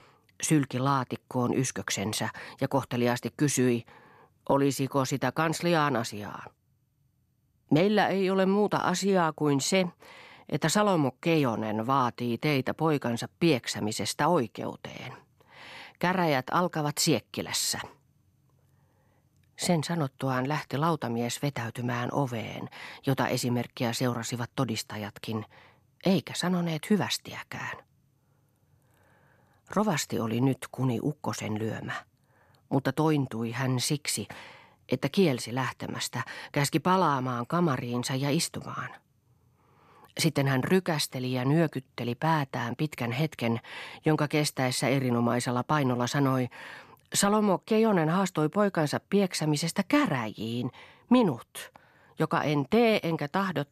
sylki laatikkoon ysköksensä ja kohteliaasti kysyi, olisiko sitä kansliaan asiaa. Meillä ei ole muuta asiaa kuin se, että Salomo Kejonen vaatii teitä poikansa pieksämisestä oikeuteen. Käräjät alkavat siekkilässä. Sen sanottuaan lähti lautamies vetäytymään oveen, jota esimerkkiä seurasivat todistajatkin, eikä sanoneet hyvästiäkään. Rovasti oli nyt kuni ukkosen lyömä, mutta tointui hän siksi, että kielsi lähtemästä, käski palaamaan kamariinsa ja istumaan. Sitten hän rykästeli ja nyökytteli päätään pitkän hetken, jonka kestäessä erinomaisella painolla sanoi, Salomo Kejonen haastoi poikansa pieksämisestä käräjiin, minut, joka en tee enkä tahdot